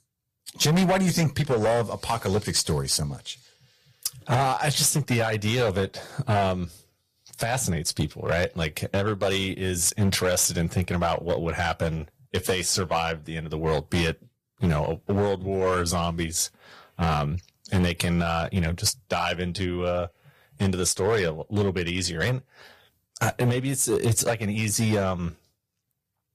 Jimmy, why do you think people love apocalyptic stories so much? Uh, I just think the idea of it um, fascinates people, right? Like everybody is interested in thinking about what would happen if they survive the end of the world be it you know a world war zombies um and they can uh you know just dive into uh into the story a little bit easier and, uh, and maybe it's it's like an easy um